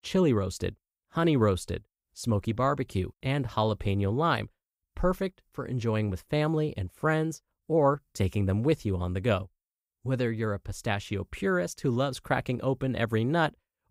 chili roasted, honey roasted, smoky barbecue, and jalapeno lime, perfect for enjoying with family and friends or taking them with you on the go. Whether you're a pistachio purist who loves cracking open every nut